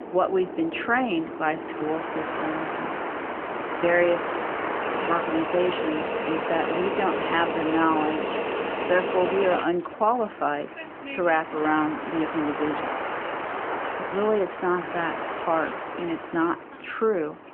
What we've been trained by school systems and various organizations is that we don't have the knowledge, therefore, we are unqualified to wrap around these individuals. But really, it's not that hard and it's not true.